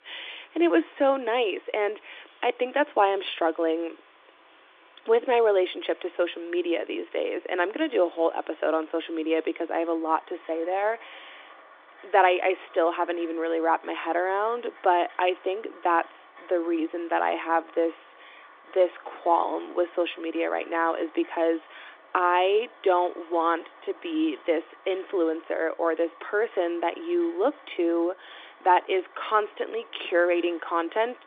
and it was so nice and I think that's why I'm struggling with my relationship to social media these days and i'm going to do a whole episode on social media because i have a lot to say there that i, I still haven't even really wrapped my head around but i think that's the reason that i have this this qualm with social media right now is because I don't want to be this influencer or this person that you look to that is constantly curating content